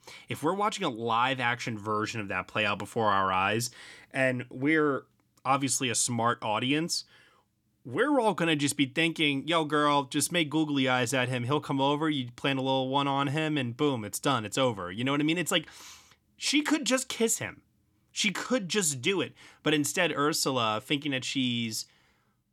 if we're watching a live action version of that play out before our eyes and we're obviously a smart audience we're all going to just be thinking yo girl just make googly eyes at him he'll come over you plan a little one on him and boom it's done it's over you know what I mean it's like she could just kiss him she could just do it, but instead Ursula, thinking that she's